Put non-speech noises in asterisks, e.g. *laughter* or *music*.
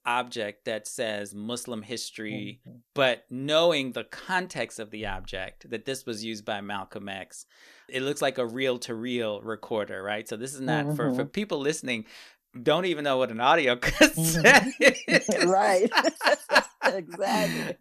object that says muslim history. Mm-hmm. but knowing the context of the object, that this was used by malcolm x, it looks like a reel-to-reel recorder, right? so this is not mm-hmm. for, for people listening. Don't even know what an audio cassette is. *laughs* right. *laughs* exactly.